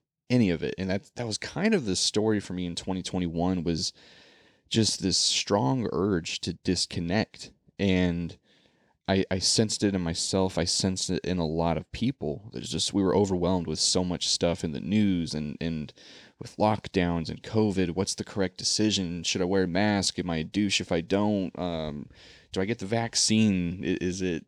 any of it. And that, that was kind of the story for me in 2021 was just this strong urge to disconnect. And I I sensed it in myself. I sensed it in a lot of people. There's just, we were overwhelmed with so much stuff in the news and, and. With lockdowns and COVID, what's the correct decision? Should I wear a mask? Am I a douche if I don't? Um, do I get the vaccine? Is it